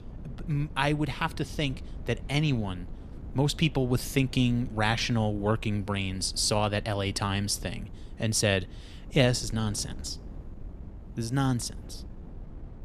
i would have to think that anyone most people with thinking, rational, working brains saw that LA Times thing and said, Yeah, this is nonsense. This is nonsense.